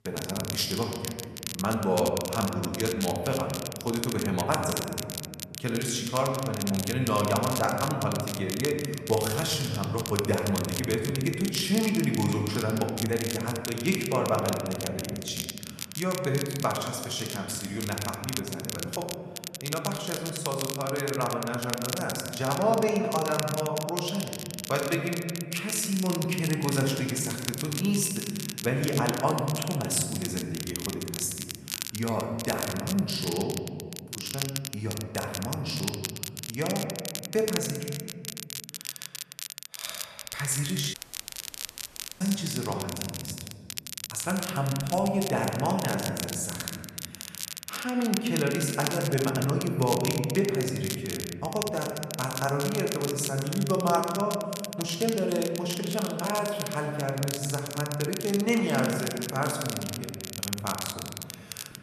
به نظرم اشتباه کردی من با همگروهیات موافقم خودتو به حماقت زده بودی کلاریس چیکار میکنه ممکنه ناگهان در همون حالت گریه با خشمی همراه با درماندگی بهتون بگه تو چه میدونی بزرگ شدن با پدری که حتی یک بار بغلت نکرده یعنی چی یا بهت برچسب شکم سیری و نفهمی بزنه ولی خب اینا بخشی از اون سازوکار روان نژندانه است جواب این آدم ها روشنه باید بگیم کسی منکر گذشته سخت تو نیست ولی الان تو مسئول زندگی خودت هستی یا درمان شو گوش کنید یا درمان شو یا بپذیر پذیرش چیز چیز راحتی نیست اصلا همپای درمان از نظر سختی همین کلاریس اگر به معنای واقعی بپذیره که آقا در برقراری ارتباط صمیمی با مردها مشکل داره مشکلش هم انقدر حل کردنش زحمت داره که نمیارزه فرض کنیم دیگه میخوایم فرض کنیم